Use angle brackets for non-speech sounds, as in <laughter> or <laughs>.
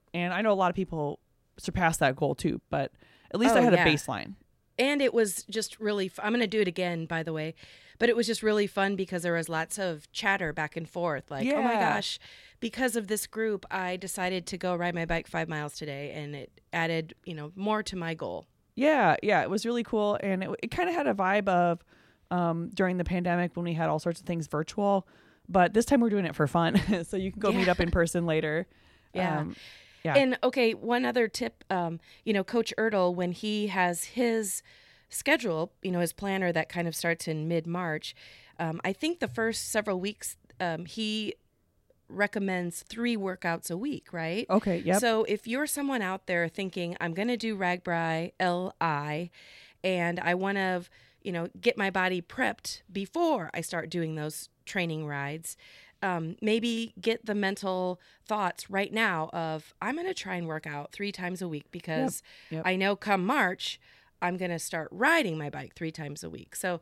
and i know a lot of people surpass that goal too but at least oh, i had yeah. a baseline and it was just really f- i'm gonna do it again by the way but it was just really fun because there was lots of chatter back and forth like yeah. oh my gosh because of this group i decided to go ride my bike five miles today and it added you know more to my goal yeah yeah it was really cool and it, it kind of had a vibe of um, during the pandemic when we had all sorts of things virtual but this time we're doing it for fun <laughs> so you can go yeah. meet up in person later yeah um, yeah. And okay, one other tip, um, you know, Coach Ertl, when he has his schedule, you know, his planner that kind of starts in mid March, um, I think the first several weeks um, he recommends three workouts a week, right? Okay, yeah. So if you're someone out there thinking I'm going to do Ragbri L I, and I want to, you know, get my body prepped before I start doing those training rides. Um, maybe get the mental thoughts right now of I'm gonna try and work out three times a week because yep. Yep. I know come March, I'm gonna start riding my bike three times a week. So,